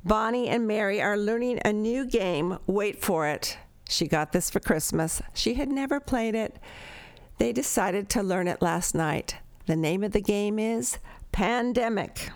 Bonnie and Mary are learning a new game. Wait for it. She got this for Christmas. She had never played it. They decided to learn it last night. The name of the game is Pandemic.